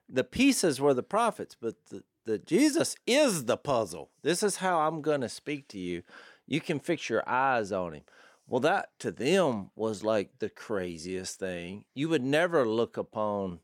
the pieces were the prophets, but the, the Jesus is the puzzle. This is how I'm gonna speak to you. You can fix your eyes on him. Well, that to them was like the craziest thing. You would never look upon